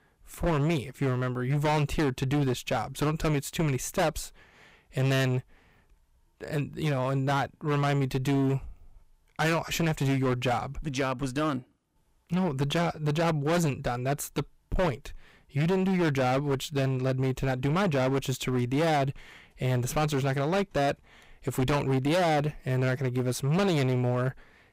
for me. If you remember, you volunteered to do this job. So don't tell me it's too many steps, and then, and you know, and not remind me to do. I, don't, I shouldn't have to do your job. The job was done. No, the job. The job wasn't done. That's the point. You didn't do your job, which then led me to not do my job, which is to read the ad, and the sponsor's not going to like that if we don't read the ad, and they're not going to give us money anymore.